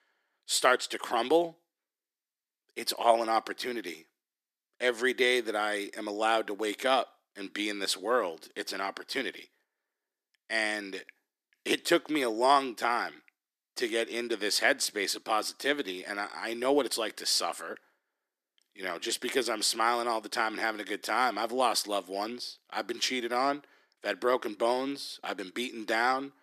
starts to crumble, it's all an opportunity. Every day that I am allowed to wake up and be in this world, it's an opportunity. And it took me a long time. To get into this headspace of positivity. And I know what it's like to suffer. You know, just because I'm smiling all the time and having a good time, I've lost loved ones. I've been cheated on, I've had broken bones, I've been beaten down.